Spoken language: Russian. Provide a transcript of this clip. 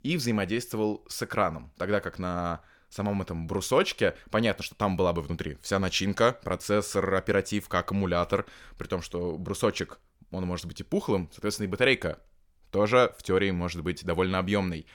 и взаимодействовал с экраном. Тогда как на самом этом брусочке, понятно, что там была бы внутри вся начинка, процессор, оперативка, аккумулятор, при том, что брусочек он может быть и пухлым, соответственно, и батарейка тоже в теории может быть довольно объемной.